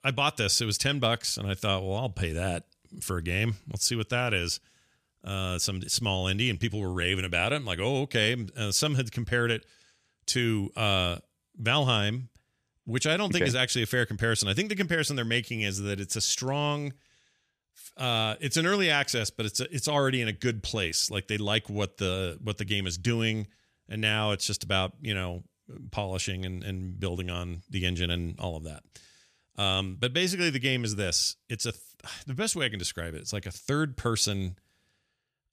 I bought this. It was ten bucks, and I thought, well, I'll pay that for a game. Let's see what that is. Uh, some small indie and people were raving about it'm i like oh okay uh, some had compared it to uh, Valheim which I don't okay. think is actually a fair comparison I think the comparison they're making is that it's a strong uh, it's an early access but it's a, it's already in a good place like they like what the what the game is doing and now it's just about you know polishing and, and building on the engine and all of that um, but basically the game is this it's a th- the best way I can describe it it's like a third person,